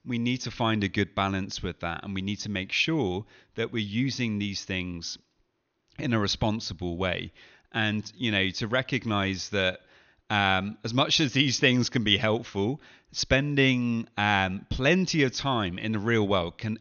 we need to find a good balance with that and we need to make sure that we're using these things in a responsible way and you know to recognize that um, as much as these things can be helpful, spending um, plenty of time in the real world, con-